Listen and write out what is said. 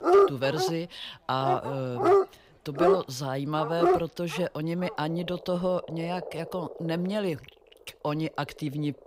e, tu verzi a e, to bylo zajímavé, protože oni mi ani do toho nějak jako neměli oni aktivní